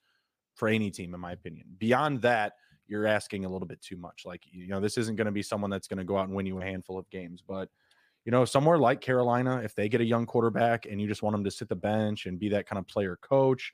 for any team, in my opinion. Beyond that. You're asking a little bit too much. Like, you know, this isn't going to be someone that's going to go out and win you a handful of games. But, you know, somewhere like Carolina, if they get a young quarterback and you just want them to sit the bench and be that kind of player coach,